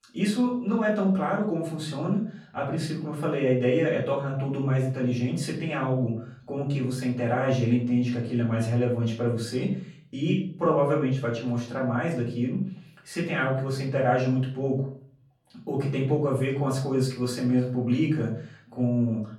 Isso não é tão claro como funciona. A princípio, como eu falei, a ideia é tornar tudo mais inteligente. Se tem algo com o que você interage, ele entende que aquilo é mais relevante para você e provavelmente vai te mostrar mais daquilo. Se tem algo que você interage muito pouco, ou que tem pouco a ver com as coisas que você mesmo publica, com